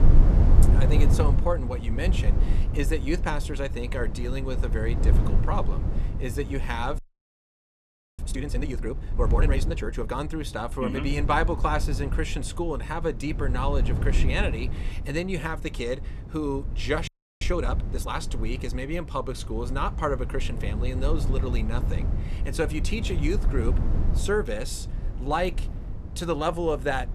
I think it's so important what you mentioned is that youth pastors, I think, are dealing with a very difficult problem. Is that you have students in the youth group who are born and raised in the church, who have gone through stuff, who are mm-hmm. maybe in Bible classes in Christian school and have a deeper knowledge of Christianity. And then you have the kid who just showed up this last week, is maybe in public school, is not part of a Christian family, and knows literally nothing. And so if you teach a youth group service like to the level of that